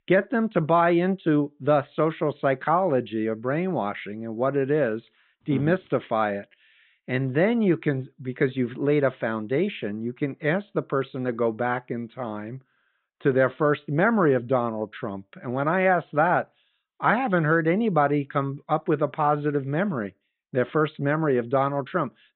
Get them to buy into the social psychology of brainwashing and what it is, demystify mm-hmm. it and then you can because you've laid a foundation you can ask the person to go back in time to their first memory of donald trump and when i ask that i haven't heard anybody come up with a positive memory their first memory of donald trump